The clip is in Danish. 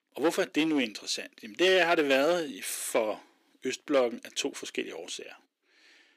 Og hvorfor er det nu interessant? Jamen det har det været for Østblokken af to forskellige årsager.